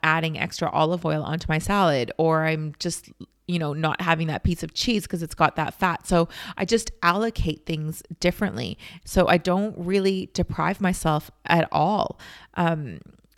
adding extra olive oil onto my salad or i'm just you know not having that piece of cheese because it's got that fat so i just allocate things differently so i don't really deprive myself at all um,